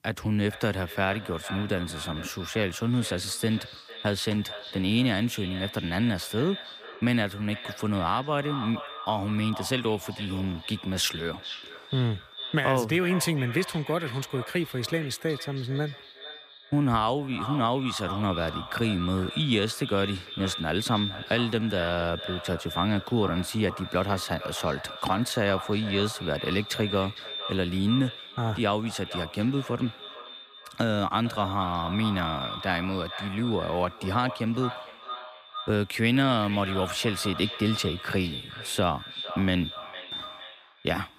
at hun efter at have færdiggjort sin uddannelse som social sundhedsassistent havde sendt den ene ansøgning efter den anden afsted, men at hun ikke kunne få noget arbejde, og hun mente selv over, fordi hun gik med slør. Mm. Men og... altså, Det er jo en ting, men vidste hun godt, at hun skulle i krig for islamisk stat sammen med sin mand? Hun har afv- afvist, at hun har været i krig med IS. Det gør de næsten alle sammen. Alle dem, der er blevet taget til fanger af kurderne, siger, at de blot har sal- solgt grøntsager for IS, været elektrikere eller lignende. Ah. De har at de har kæmpet for dem. Uh, andre har mener derimod, at de lyver over, at de har kæmpet. Uh, kvinder må de jo officielt set ikke deltage i krig, så... men Ja,